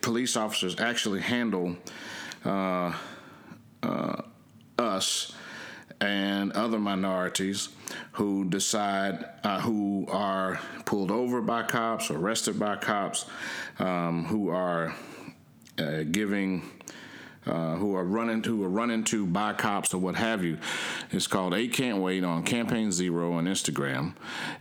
police officers actually handle uh, uh, us and other minorities who decide uh, who are pulled over by cops or arrested by cops um, who are uh, giving uh, who are running to are running to by cops or what have you it's called eight can't wait on campaign zero on instagram